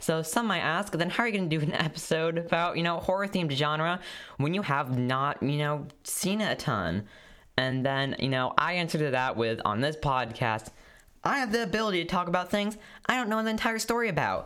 so some might ask then how are you gonna do an episode about you know horror themed genre when you have not you know seen it a ton and then you know i answer to that with on this podcast i have the ability to talk about things I don't know the entire story about